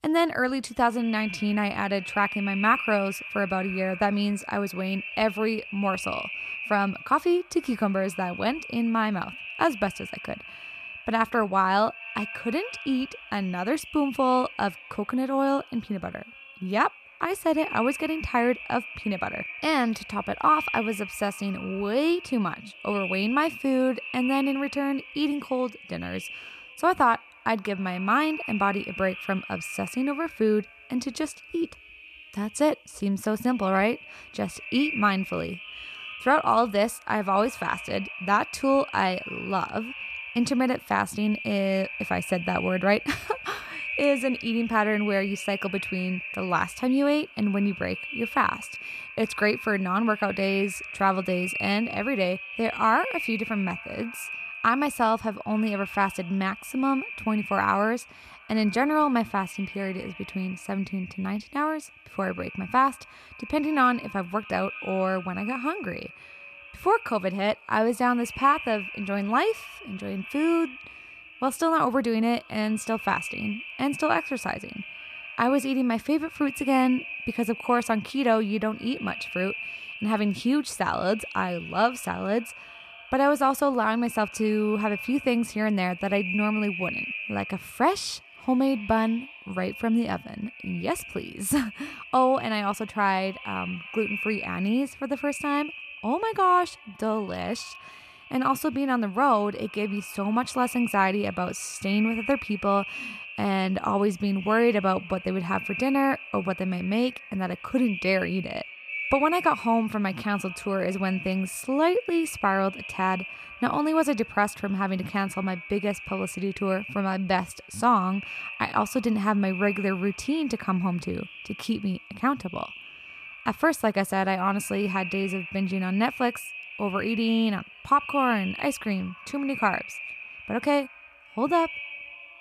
And then early 2019, I added tracking my macros for about a year. That means I was weighing every morsel from coffee to cucumbers that went in my mouth as best as I could. But after a while, I couldn't eat another spoonful of coconut oil and peanut butter. Yep i said it i was getting tired of peanut butter and to top it off i was obsessing way too much overweighing my food and then in return eating cold dinners so i thought i'd give my mind and body a break from obsessing over food and to just eat that's it seems so simple right just eat mindfully throughout all of this i've always fasted that tool i love intermittent fasting if i said that word right Is an eating pattern where you cycle between the last time you ate and when you break your fast. It's great for non workout days, travel days, and every day. There are a few different methods. I myself have only ever fasted maximum 24 hours, and in general, my fasting period is between 17 to 19 hours before I break my fast, depending on if I've worked out or when I got hungry. Before COVID hit, I was down this path of enjoying life, enjoying food while still not overdoing it and still fasting and still exercising i was eating my favorite fruits again because of course on keto you don't eat much fruit and having huge salads i love salads but i was also allowing myself to have a few things here and there that i normally wouldn't like a fresh homemade bun right from the oven yes please oh and i also tried um, gluten-free annie's for the first time oh my gosh delish and also being on the road it gave me so much less anxiety about staying with other people and always being worried about what they would have for dinner or what they might make and that i couldn't dare eat it but when i got home from my cancelled tour is when things slightly spiraled a tad not only was i depressed from having to cancel my biggest publicity tour for my best song i also didn't have my regular routine to come home to to keep me accountable at first like i said i honestly had days of binging on netflix Overeating on popcorn, ice cream, too many carbs. But okay, hold up.